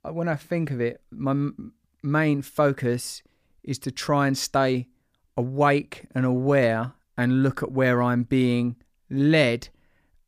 when I think of it, my m- main focus is to try and stay awake and aware and look at where I'm being led